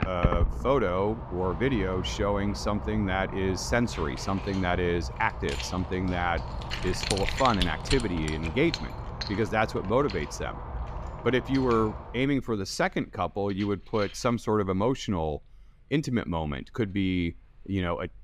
a photo or a video showing something that is sensory, something that is active, something that is full of fun and activity and engagement, because that's what motivates them. But if you were aiming for the second couple, you would put some sort of emotional, intimate moment, could be, you know, a,